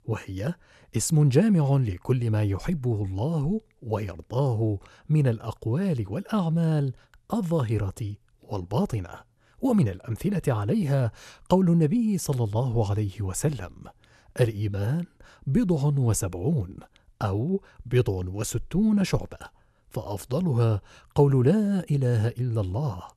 وهي اسم جامع لكل ما يحبه الله ويرضاه من الاقوال والاعمال الظاهره والباطنه ومن الامثله عليها قول النبي صلى الله عليه وسلم الايمان بضع وسبعون او بضع وستون شعبه فافضلها قول لا اله الا الله